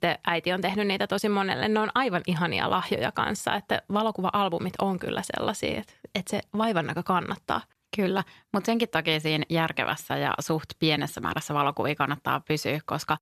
äiti on tehnyt niitä tosi monelle. Ne on aivan ihania lahjoja kanssa, että valokuva-albumit on kyllä sellaisia, että et se näkö kannattaa. Kyllä, mutta senkin takia siinä järkevässä ja suht pienessä määrässä valokuvia kannattaa pysyä, koska